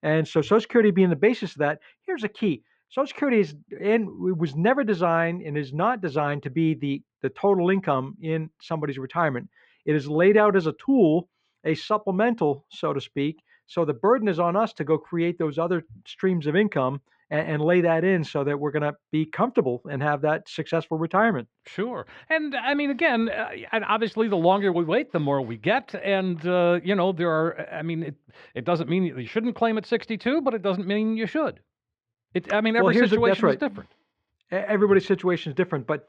And so, Social Security being the basis of that, here's a key Social Security is and it was never designed and is not designed to be the, the total income in somebody's retirement. It is laid out as a tool, a supplemental, so to speak. So, the burden is on us to go create those other streams of income and lay that in so that we're going to be comfortable and have that successful retirement. Sure. And I mean, again, uh, and obviously the longer we wait, the more we get. And, uh, you know, there are, I mean, it, it doesn't mean you shouldn't claim at 62, but it doesn't mean you should. It, I mean, every well, situation a, is right. different. Everybody's situation is different, but